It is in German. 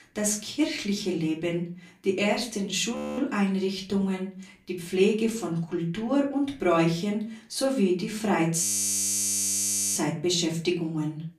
das kirchliche Leben, die ersten Schuleinrichtungen, die Pflege von Kultur und Bräuchen sowie die Freizeitbeschäftigungen